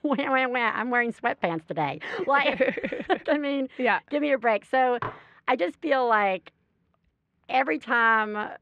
wham, wham, wham, I'm wearing sweatpants today. Like I mean, yeah. give me a break. So I just feel like every time